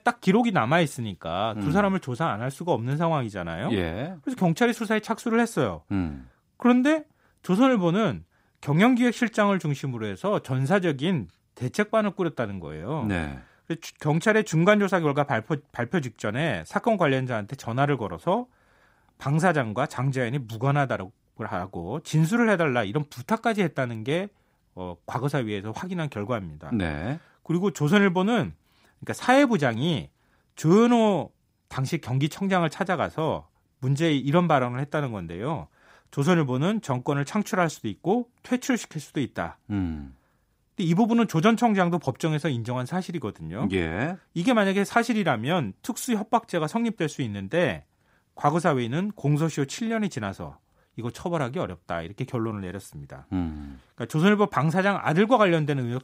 기록이 남아 있으니까 음. 두 사람을 조사 안할 수가 없는 상황이잖아요. 예. 그래서 경찰이 수사에 착수를 했어요. 음. 그런데 조선을 보는 경영기획실장을 중심으로 해서 전사적인 대책반을 꾸렸다는 거예요. 네. 그래서 경찰의 중간 조사 결과 발포, 발표 직전에 사건 관련자한테 전화를 걸어서 방 사장과 장재현이 무관하다라고 하고 진술을 해달라 이런 부탁까지 했다는 게. 어 과거사위에서 확인한 결과입니다. 네. 그리고 조선일보는 그러니까 사회부장이 조현호 당시 경기청장을 찾아가서 문제에 이런 발언을 했다는 건데요. 조선일보는 정권을 창출할 수도 있고 퇴출시킬 수도 있다. 음. 근데 이 부분은 조전청장도 법정에서 인정한 사실이거든요. 예. 이게 만약에 사실이라면 특수협박죄가 성립될 수 있는데 과거사위는 공소시효 7년이 지나서 이거 처벌하기 어렵다 이렇게 결론을 내렸습니다. 음. 그러니까 조선일보 방사장 아들과 관련되는